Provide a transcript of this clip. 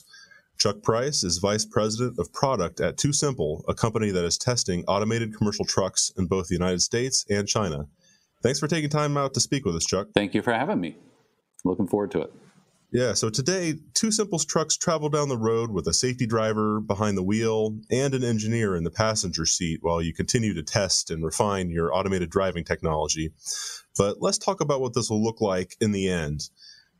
Chuck Price is Vice President of Product at Too Simple, a company that is testing automated commercial trucks in both the United States and China. Thanks for taking time out to speak with us, Chuck. Thank you for having me. Looking forward to it. Yeah, so today, Two Simples trucks travel down the road with a safety driver behind the wheel and an engineer in the passenger seat while you continue to test and refine your automated driving technology. But let's talk about what this will look like in the end.